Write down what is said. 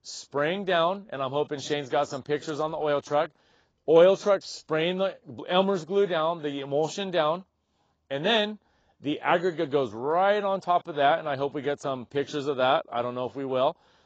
spraying down and i'm hoping shane's got some pictures on the oil truck oil truck spraying the elmer's glue down the emulsion down and then the aggregate goes right on top of that and i hope we get some pictures of that i don't know if we will